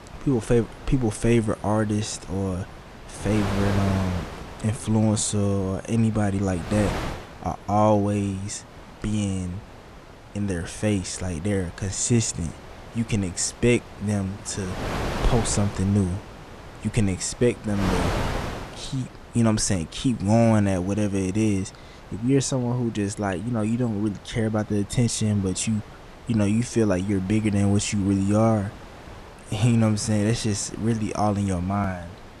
favor people favorite artists or favorite um influencer or anybody like that are always being in their face. Like they're consistent. You can expect them to post something new. You can expect them to keep, you know what I'm saying, keep going at whatever it is. If you're someone who just like, you know, you don't really care about the attention, but you, you know, you feel like you're bigger than what you really are, you know what I'm saying? That's just really all in your mind.